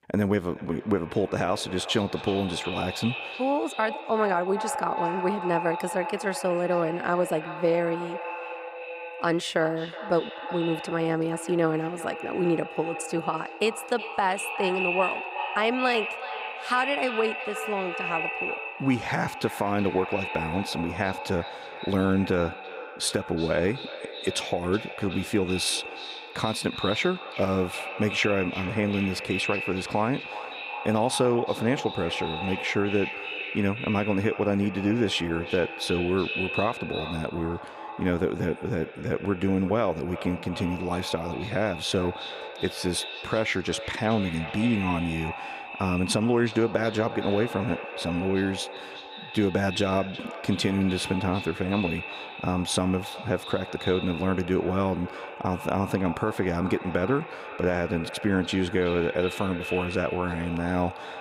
And then we have a we, we have a pool at the house so just chill at the pool and just relaxing. Pools are th- oh my god! We just got one. We had never because our kids are so little, and I was like very unsure. But we moved to Miami, as you know, and I was like, no, we need a pool. It's too hot. It's the best thing in the world. I'm like, how did I wait this long to have a pool? We have to find a work life balance, and we have to learn to step away. It's hard because we feel this constant pressure of making sure I'm, I'm handling this case right for this client. And also a financial pressure of making sure that, you know, am I going to hit what I need to do this year that so we're, we're profitable and that we're, you know, that, that, that, that we're doing well, that we can continue the lifestyle that we have. So it's this pressure just pounding and beating on you. Um, and some lawyers do a bad job getting away from it. Some lawyers, do a bad job, continuing to spend time with their family. Um, some have have cracked the code and have learned to do it well. And I don't, th- I don't think I'm perfect. Yet. I'm getting better, but I had an experience years ago at a firm before is that where I am now,